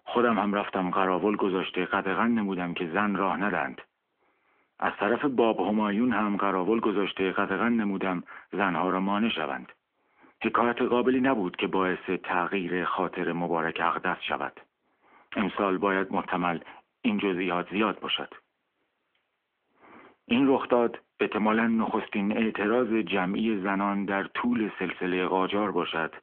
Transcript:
خودم هم رفتم قراول گذاشته قدغن نمودم که زن راه ندند. از طرف باب همایون هم قراول گذاشته قدغن نمودم زنها را مانه شوند. حکایت قابلی نبود که باعث تغییر خاطر مبارک اقدس شود. امسال باید محتمل این جزئیات زیاد باشد. این رخداد احتمالا نخستین اعتراض جمعی زنان در طول سلسله قاجار باشد